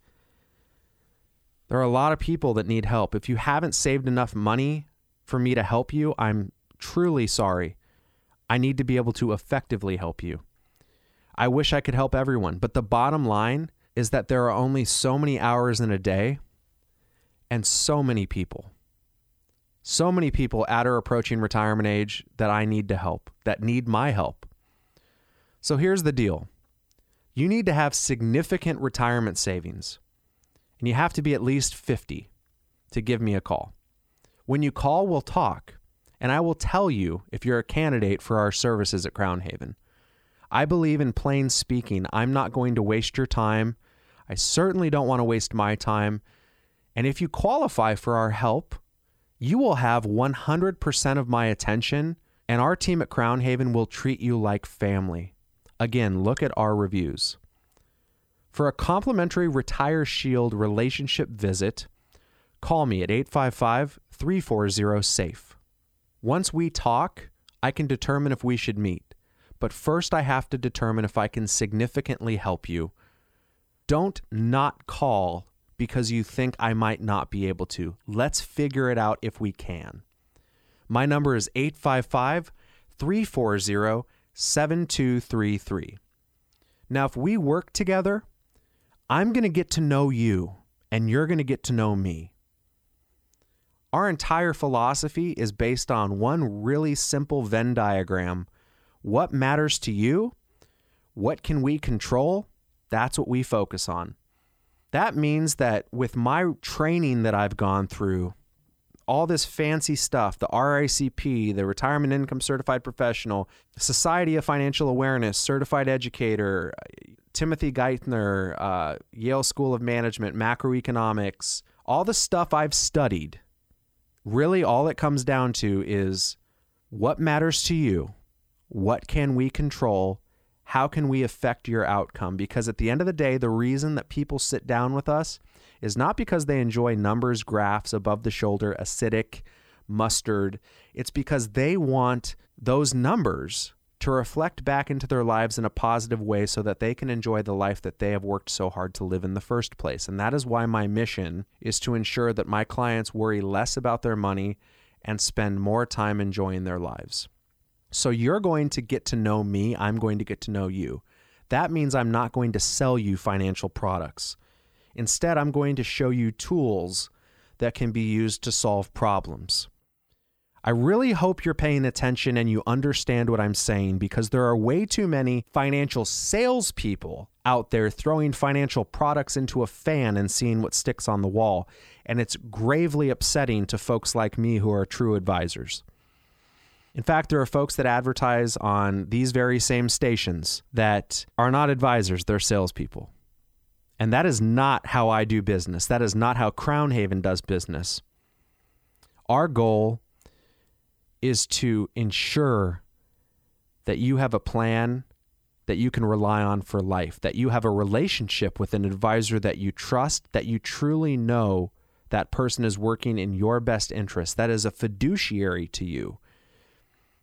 There are a lot of people that need help. If you haven't saved enough money for me to help you, I'm truly sorry. I need to be able to effectively help you. I wish I could help everyone, but the bottom line is that there are only so many hours in a day and so many people, so many people at or approaching retirement age that I need to help, that need my help. So here's the deal you need to have significant retirement savings, and you have to be at least 50 to give me a call. When you call, we'll talk. And I will tell you if you're a candidate for our services at Crown Haven. I believe in plain speaking, I'm not going to waste your time. I certainly don't want to waste my time. And if you qualify for our help, you will have 100% of my attention, and our team at Crown Haven will treat you like family. Again, look at our reviews. For a complimentary Retire Shield relationship visit, call me at 855 340 SAFE. Once we talk, I can determine if we should meet. But first, I have to determine if I can significantly help you. Don't not call because you think I might not be able to. Let's figure it out if we can. My number is 855 340 7233. Now, if we work together, I'm going to get to know you and you're going to get to know me. Our entire philosophy is based on one really simple Venn diagram. What matters to you? What can we control? That's what we focus on. That means that with my training that I've gone through, all this fancy stuff the RICP, the Retirement Income Certified Professional, the Society of Financial Awareness, Certified Educator, Timothy Geithner, uh, Yale School of Management, Macroeconomics, all the stuff I've studied. Really, all it comes down to is what matters to you? What can we control? How can we affect your outcome? Because at the end of the day, the reason that people sit down with us is not because they enjoy numbers, graphs above the shoulder, acidic, mustard. It's because they want those numbers. To reflect back into their lives in a positive way so that they can enjoy the life that they have worked so hard to live in the first place. And that is why my mission is to ensure that my clients worry less about their money and spend more time enjoying their lives. So you're going to get to know me, I'm going to get to know you. That means I'm not going to sell you financial products. Instead, I'm going to show you tools that can be used to solve problems. I really hope you're paying attention and you understand what I'm saying, because there are way too many financial salespeople out there throwing financial products into a fan and seeing what sticks on the wall, and it's gravely upsetting to folks like me who are true advisors. In fact, there are folks that advertise on these very same stations that are not advisors; they're salespeople, and that is not how I do business. That is not how Crown Haven does business. Our goal is to ensure that you have a plan that you can rely on for life that you have a relationship with an advisor that you trust that you truly know that person is working in your best interest that is a fiduciary to you